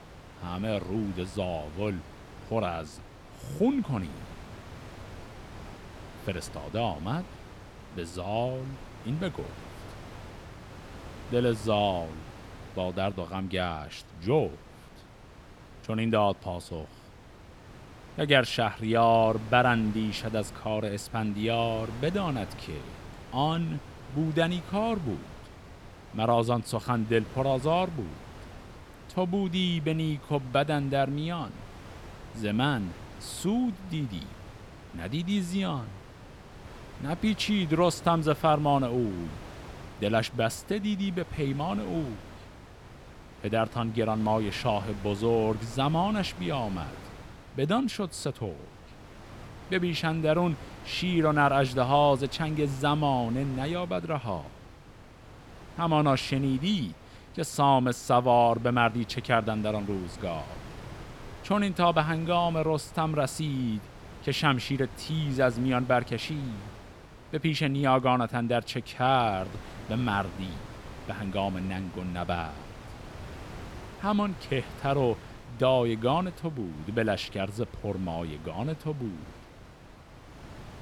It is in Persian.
همه رود زاول پر از خون کنیم فرستاده آمد به زال این بگفت دل زال با درد و غم گشت جو چون این داد پاسخ که اگر شهریار برندی شد از کار اسپندیار بداند که آن بودنی کار بود مرازان سخن دل پرازار بود تا بودی به نیک و بدن در میان زمن سود دیدی ندیدی زیان نپیچی رستم ز فرمان اوی دلش بسته دیدی به پیمان اوی پدرتان گران مای شاه بزرگ زمانش بیامد بدان شد سترک به بیشندرون شیر و نر اجده چنگ زمان نیابد رها همانا شنیدی که سام سوار به مردی چه کردن در آن روزگار چون این تا به هنگام رستم رسید که شمشیر تیز از میان برکشید به پیش نیاگانتن در چه کرد به مردی به هنگام ننگ و نبر همان کهتر و دایگان تو بود به لشکرز پرمایگان تو بود